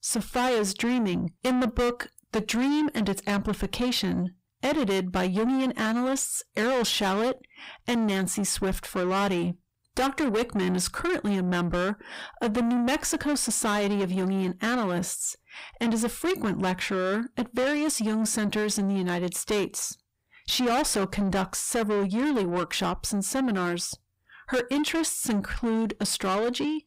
Sophia's Dreaming, in the book The Dream and Its Amplification, edited by Jungian analysts Errol Shallot and Nancy Swift Ferlotti. Dr. Wickman is currently a member of the New Mexico Society of Jungian Analysts and is a frequent lecturer at various Jung centers in the United States. She also conducts several yearly workshops and seminars her interests include astrology